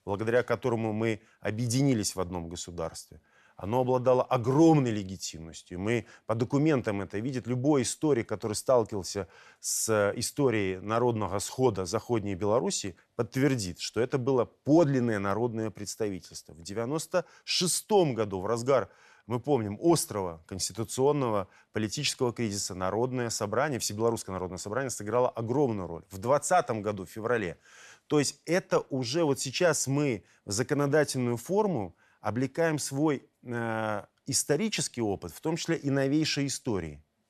благодаря которому мы объединились в одном государстве оно обладало огромной легитимностью. Мы по документам это видим. Любой историк, который сталкивался с историей народного схода Заходней Беларуси, подтвердит, что это было подлинное народное представительство. В 1996 году, в разгар, мы помним, острого конституционного политического кризиса, народное собрание, Всебелорусское народное собрание сыграло огромную роль. В 2020 году, в феврале. То есть это уже вот сейчас мы в законодательную форму облекаем свой исторический опыт, в том числе и новейшей истории.